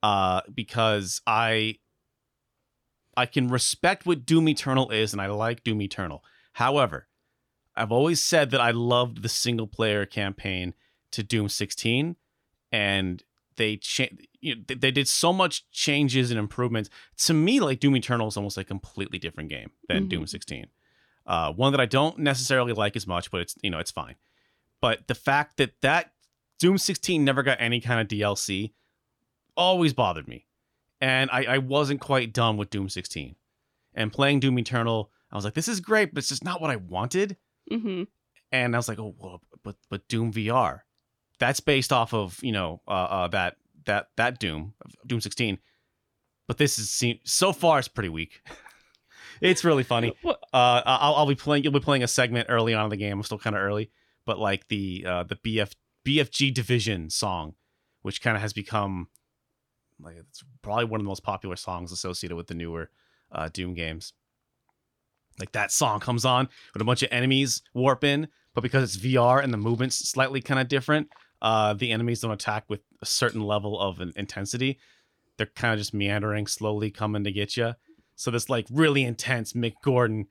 uh because I I can respect what Doom Eternal is and I like Doom Eternal. However, I've always said that I loved the single player campaign to Doom 16 and they cha- you know, They did so much changes and improvements to me like doom eternal is almost a completely different game than mm-hmm. doom 16 uh, one that i don't necessarily like as much but it's, you know, it's fine but the fact that that doom 16 never got any kind of dlc always bothered me and I, I wasn't quite done with doom 16 and playing doom eternal i was like this is great but it's just not what i wanted mm-hmm. and i was like oh whoa well, but, but doom vr that's based off of, you know, uh, uh, that, that, that doom doom 16, but this is seen, so far it's pretty weak. it's really funny. Uh, I'll, I'll, be playing, you'll be playing a segment early on in the game. I'm still kind of early, but like the, uh, the BF BFG division song, which kind of has become like, it's probably one of the most popular songs associated with the newer, uh, doom games. Like that song comes on with a bunch of enemies warp in, but because it's VR and the movements slightly kind of different, uh, the enemies don't attack with a certain level of an intensity. They're kind of just meandering slowly coming to get you. So, this like really intense Mick Gordon,